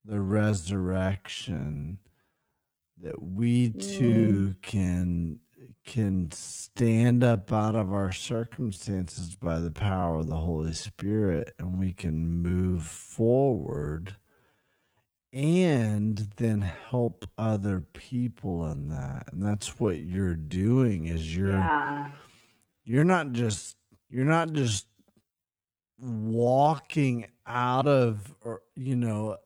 the resurrection that we too can can stand up out of our circumstances by the power of the holy spirit and we can move forward and then help other people in that and that's what you're doing is you're yeah. you're not just you're not just walking out of you know